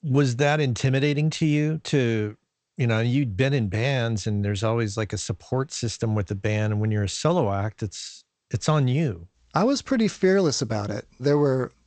was that intimidating to you to you know you'd been in bands and there's always like a support system with the band and when you're a solo act it's it's on you i was pretty fearless about it there were